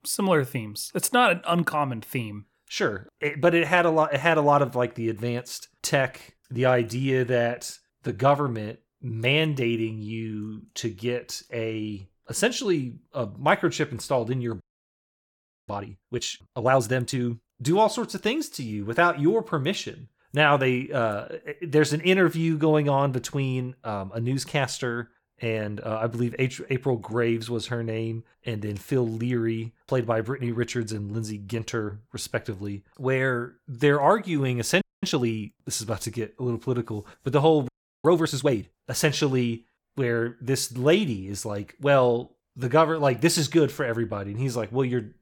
similar themes. It's not an uncommon theme, sure. It, but it had a lot. It had a lot of like the advanced tech, the idea that the government mandating you to get a essentially a microchip installed in your body, which allows them to do all sorts of things to you without your permission. Now they uh, there's an interview going on between um, a newscaster. And uh, I believe April Graves was her name, and then Phil Leary, played by Brittany Richards and Lindsay Ginter, respectively, where they're arguing. Essentially, this is about to get a little political, but the whole Roe versus Wade, essentially, where this lady is like, "Well, the government, like, this is good for everybody," and he's like, "Well, you're